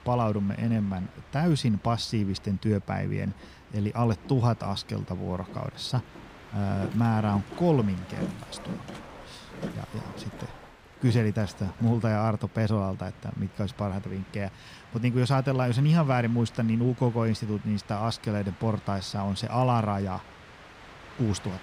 palaudumme enemmän täysin passiivisten työpäivien, eli alle tuhat askelta vuorokaudessa, määrä on kolminkertaistunut. Ja, ja sitten kyseli tästä multa ja Arto Pesolalta, että mitkä olisi parhaita vinkkejä. Mutta niin kuin jos ajatellaan, jos en ihan väärin muista, niin UKK-instituutin niin askeleiden portaissa on se alaraja